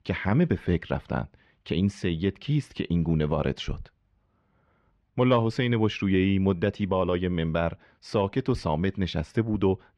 که همه به فکر رفتند که این سید کیست که اینگونه وارد شد ملا حسین بشرویهی مدتی بالای منبر ساکت و سامت نشسته بود و